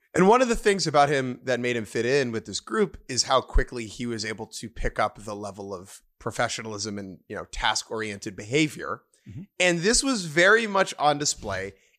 And one of the things about him that made him fit in with this group is how quickly he was able to pick up the level of professionalism and you know task oriented behavior. Mm-hmm. And this was very much on display.